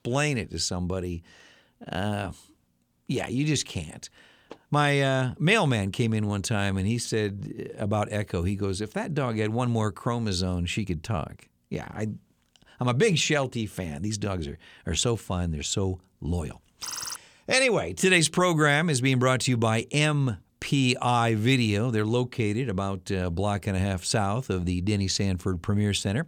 it to somebody, uh, yeah, you just can't. My uh, mailman came in one time and he said about Echo. He goes, if that dog had one more chromosome, she could talk. Yeah, I. I'm a big Sheltie fan. These dogs are, are so fun. They're so loyal. Anyway, today's program is being brought to you by MPI Video. They're located about a block and a half south of the Denny Sanford Premier Center.